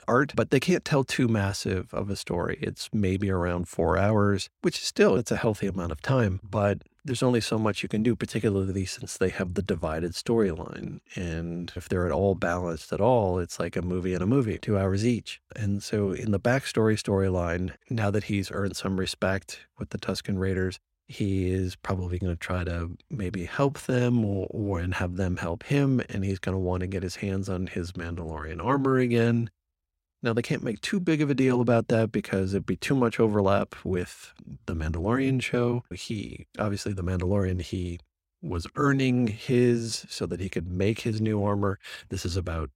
art but they can't tell too massive of a story it's maybe around 4 hours which is still it's a healthy amount of time but there's only so much you can do, particularly since they have the divided storyline. And if they're at all balanced at all, it's like a movie in a movie, two hours each. And so in the backstory storyline, now that he's earned some respect with the Tuscan Raiders, he is probably gonna to try to maybe help them or, or and have them help him, and he's gonna to wanna to get his hands on his Mandalorian armor again. Now they can't make too big of a deal about that because it'd be too much overlap with the Mandalorian show. He obviously the Mandalorian he was earning his so that he could make his new armor. This is about